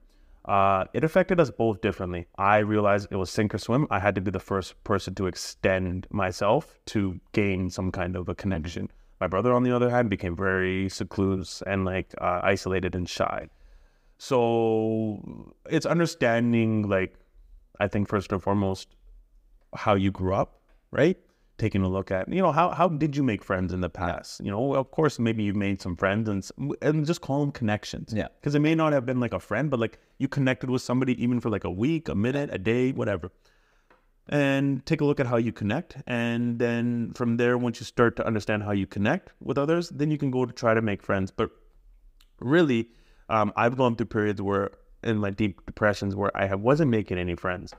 Uh, it affected us both differently. I realized it was sink or swim. I had to be the first person to extend myself to gain some kind of a connection. My brother, on the other hand, became very secluded and like uh, isolated and shy. So it's understanding like, I think first and foremost, how you grew up, right? Taking a look at you know how, how did you make friends in the past you know well, of course maybe you've made some friends and and just call them connections yeah because it may not have been like a friend but like you connected with somebody even for like a week a minute a day whatever and take a look at how you connect and then from there once you start to understand how you connect with others then you can go to try to make friends but really um, I've gone through periods where in my like deep depressions where I have, wasn't making any friends